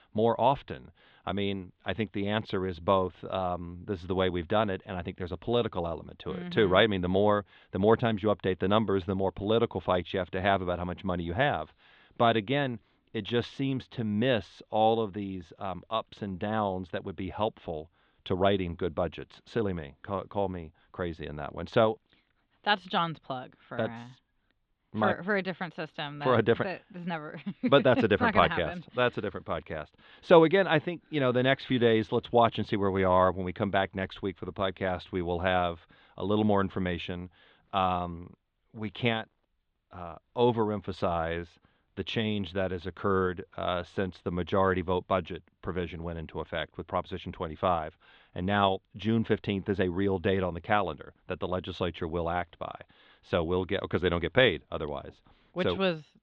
more often? I mean, I think the answer is both. Um, this is the way we've done it, and I think there's a political element to it mm-hmm. too, right? I mean, the more the more times you update the numbers, the more political fights you have to have about how much money you have. But again, it just seems to miss all of these um, ups and downs that would be helpful to writing good budgets. Silly me, call, call me crazy in that one. So that's John's plug for. That's, uh... For, for a different system that, for a different that is never, but that's a different podcast that's a different podcast so again i think you know the next few days let's watch and see where we are when we come back next week for the podcast we will have a little more information um, we can't uh, overemphasize the change that has occurred uh, since the majority vote budget provision went into effect with proposition 25 and now june 15th is a real date on the calendar that the legislature will act by so we'll get because they don't get paid otherwise. Which so, was